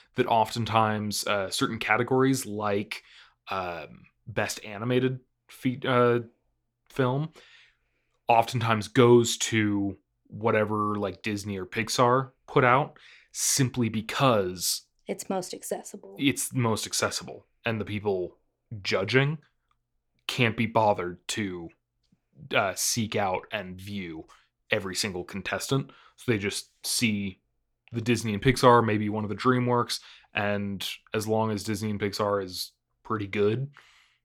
that oftentimes uh, certain categories like uh, best animated f- uh, film oftentimes goes to whatever like disney or pixar put out simply because it's most accessible it's most accessible and the people judging can't be bothered to uh, seek out and view every single contestant, so they just see the Disney and Pixar, maybe one of the DreamWorks, and as long as Disney and Pixar is pretty good,